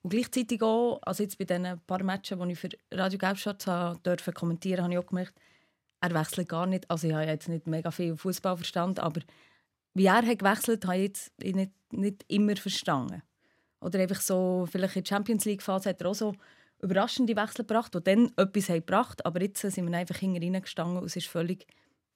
Und gleichzeitig auch, als ich bei den paar Matches für Radio Gelbschatz kommentieren durfte, habe ich auch gemerkt, er wechselt gar nicht. Also ich habe jetzt nicht mega viel Fußballverstand, aber wie er wechselt, habe ich jetzt nicht, nicht immer verstanden. Oder einfach so, vielleicht in der Champions league phase hat er auch so überraschende Wechsel gebracht, die dann etwas gebracht aber jetzt sind wir einfach hineingestanden und es war völlig